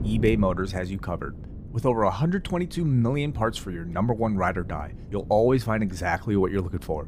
eBay Motors has you covered. With over 122 million parts for your number one ride or die, you'll always find exactly what you're looking for.